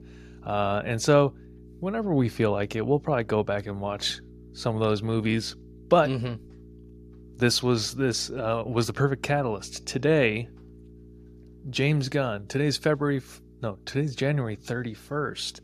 and so whenever we feel like it we'll probably go back and watch some of those movies but mm-hmm. this was this uh, was the perfect catalyst today james gunn today's february no today's january thirty first